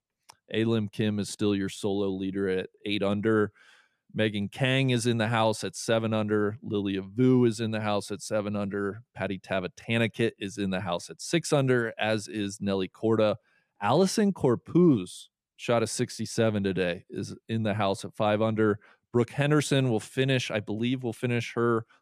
Alim Kim is still your solo leader at eight under. Megan Kang is in the house at seven under. Lilia Vu is in the house at seven under. Patty Tavataniakit is in the house at six under. As is Nellie Korda. Allison Corpuz shot a sixty-seven today. Is in the house at five under. Brooke Henderson will finish. I believe will finish her